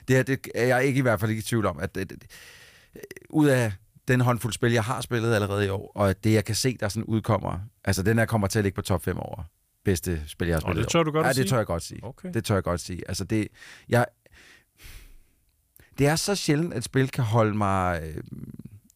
Det her det, jeg er jeg i hvert fald ikke i tvivl om. At det, det, ud af den håndfuld spil, jeg har spillet allerede i år, og det, jeg kan se, der sådan udkommer, altså den her kommer til at ligge på top 5 over bedste spil, jeg har spillet Og det tør i år. du godt ja, det sige. tør jeg godt sige. Okay. Det tør jeg godt sige. Altså det, jeg, det er så sjældent, at spil kan holde mig... Øh,